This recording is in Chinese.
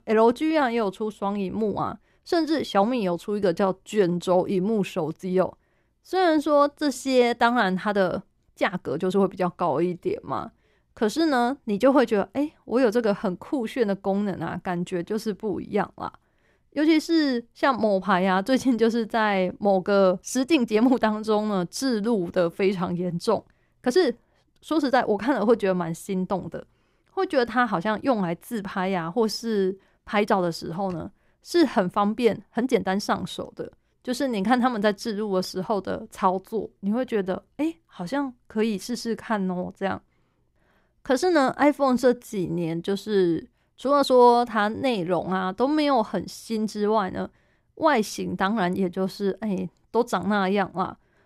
LG 啊，也有出双荧幕啊，甚至小米有出一个叫卷轴荧幕手机哦。虽然说这些，当然它的价格就是会比较高一点嘛。可是呢，你就会觉得，哎、欸，我有这个很酷炫的功能啊，感觉就是不一样啦。尤其是像某牌啊，最近就是在某个实境节目当中呢，置录的非常严重。可是说实在，我看了会觉得蛮心动的。会觉得它好像用来自拍呀、啊，或是拍照的时候呢，是很方便、很简单上手的。就是你看他们在制入的时候的操作，你会觉得哎、欸，好像可以试试看哦。这样，可是呢，iPhone 这几年就是除了说它内容啊都没有很新之外呢，外形当然也就是哎、欸、都长那样啦